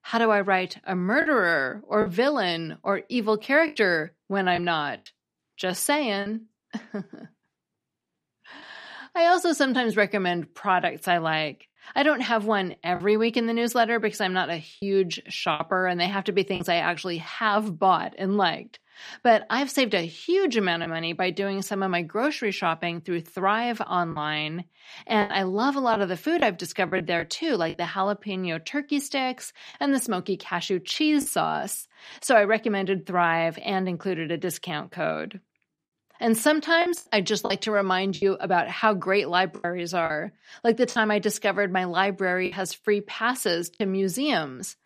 how do I write a murderer or villain or evil character when I'm not? Just saying. I also sometimes recommend products I like. I don't have one every week in the newsletter because I'm not a huge shopper and they have to be things I actually have bought and liked but i've saved a huge amount of money by doing some of my grocery shopping through thrive online and i love a lot of the food i've discovered there too like the jalapeno turkey sticks and the smoky cashew cheese sauce so i recommended thrive and included a discount code and sometimes i just like to remind you about how great libraries are like the time i discovered my library has free passes to museums